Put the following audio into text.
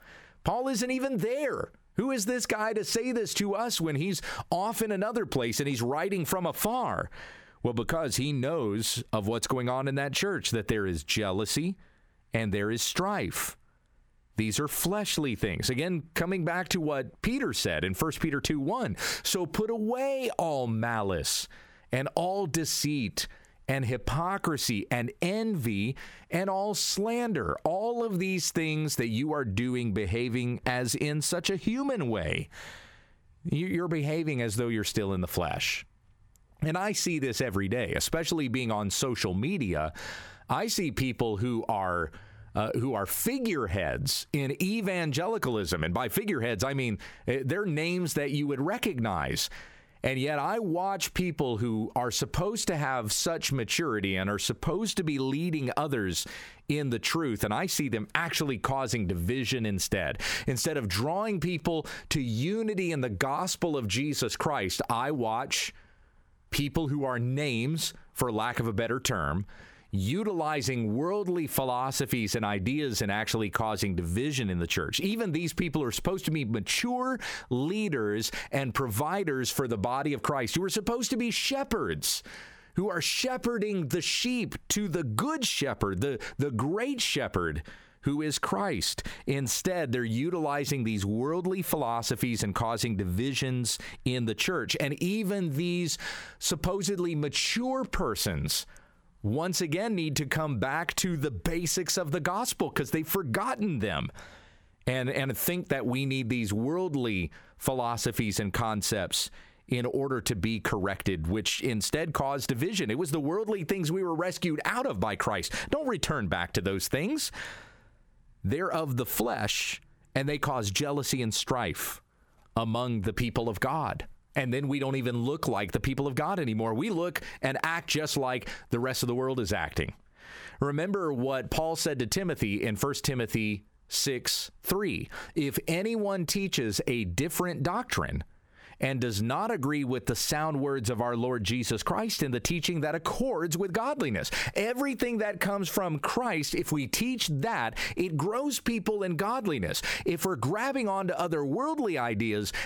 Paul isn't even there who is this guy to say this to us when he's off in another place and he's writing from afar well because he knows of what's going on in that church that there is jealousy and there is strife these are fleshly things. Again, coming back to what Peter said in 1 Peter 2:1, so put away all malice and all deceit and hypocrisy and envy and all slander. All of these things that you are doing behaving as in such a human way. You're behaving as though you're still in the flesh. And I see this every day, especially being on social media, I see people who are uh, who are figureheads in evangelicalism. And by figureheads, I mean they're names that you would recognize. And yet I watch people who are supposed to have such maturity and are supposed to be leading others in the truth, and I see them actually causing division instead. Instead of drawing people to unity in the gospel of Jesus Christ, I watch people who are names, for lack of a better term, Utilizing worldly philosophies and ideas and actually causing division in the church. Even these people are supposed to be mature leaders and providers for the body of Christ, who are supposed to be shepherds, who are shepherding the sheep to the good shepherd, the, the great shepherd who is Christ. Instead, they're utilizing these worldly philosophies and causing divisions in the church. And even these supposedly mature persons, once again need to come back to the basics of the gospel because they've forgotten them. And and think that we need these worldly philosophies and concepts in order to be corrected which instead caused division. It was the worldly things we were rescued out of by Christ. Don't return back to those things. They're of the flesh and they cause jealousy and strife among the people of God. And then we don't even look like the people of God anymore. We look and act just like the rest of the world is acting. Remember what Paul said to Timothy in 1 Timothy 6 3. If anyone teaches a different doctrine, and does not agree with the sound words of our Lord Jesus Christ in the teaching that accords with godliness. Everything that comes from Christ, if we teach that, it grows people in godliness. If we're grabbing on to other worldly ideas